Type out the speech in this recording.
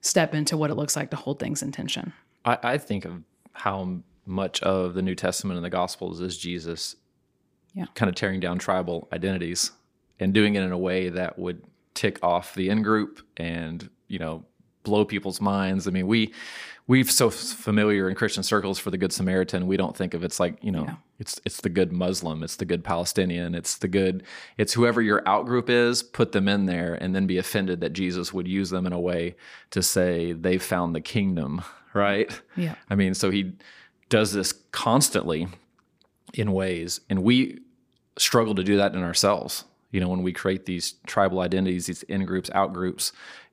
step into what it looks like to hold things in tension I, I think of how much of the New Testament and the Gospels is Jesus yeah. kind of tearing down tribal identities and doing it in a way that would tick off the in group and you know blow people's minds i mean we we've so familiar in christian circles for the good samaritan we don't think of it's like you know yeah. it's, it's the good muslim it's the good palestinian it's the good it's whoever your outgroup is put them in there and then be offended that jesus would use them in a way to say they found the kingdom right yeah i mean so he does this constantly in ways and we struggle to do that in ourselves you know, when we create these tribal identities, these in groups, out groups,